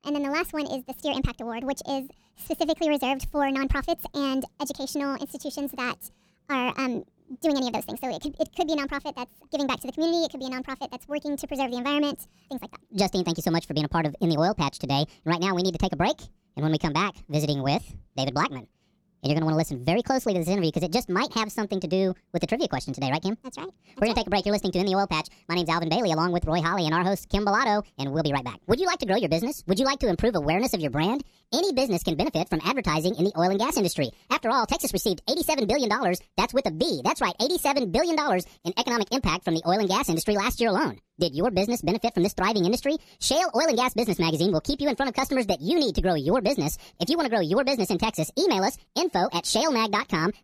and then the last one is the steer impact award which is specifically reserved for nonprofits and educational institutions that are um, doing any of those things so it could, it could be a nonprofit that's giving back to the community it could be a nonprofit that's working to preserve the environment Things like that. Justine, thank you so much for being a part of In the Oil Patch today. And right now we need to take a break. And when we come back, visiting with David Blackman. And you're gonna want to listen very closely to this interview because it just might have something to do with the trivia question today, right, Kim? That's right. That's We're gonna right. take a break. You're listening to In the Oil Patch. My name's Alvin Bailey, along with Roy Holly and our host, Kim balato and we'll be right back. Would you like to grow your business? Would you like to improve awareness of your brand? Any business can benefit from advertising in the oil and gas industry. After all, Texas received $87 billion. That's with a B. That's right. $87 billion in economic impact from the oil and gas industry last year alone. Did your business benefit from this thriving industry? Shale Oil and Gas Business Magazine will keep you in front of customers that you need to grow your business. If you want to grow your business in Texas, email us. Info at shalemag.com.